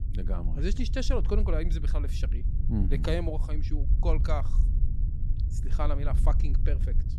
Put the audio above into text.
לגמרי. אז יש לי שתי שאלות. קודם כל, האם זה בכלל אפשרי mm-hmm. לקיים mm-hmm. אורח חיים שהוא כל כך, סליחה על המילה, פאקינג פרפקט,